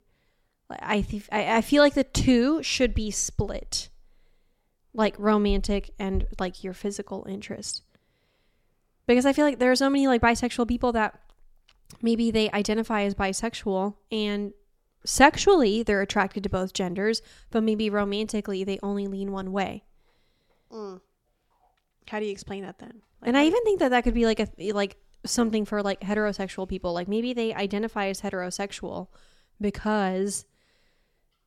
I th- I feel like the two should be split. Like romantic and like your physical interest, because I feel like there are so many like bisexual people that maybe they identify as bisexual and sexually they're attracted to both genders, but maybe romantically they only lean one way. Mm. How do you explain that then? Like and I what? even think that that could be like a like something for like heterosexual people. Like maybe they identify as heterosexual because